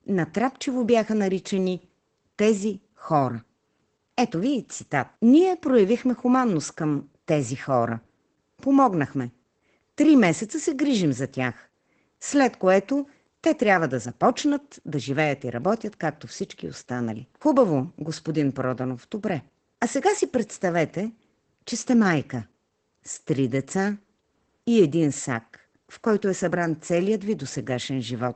натрапчиво бяха наричани тези хора. Ето ви цитат. Ние проявихме хуманност към тези хора. Помогнахме. Три месеца се грижим за тях. След което. Те трябва да започнат да живеят и работят, както всички останали. Хубаво, господин Проданов, добре. А сега си представете, че сте майка с три деца и един сак, в който е събран целият ви досегашен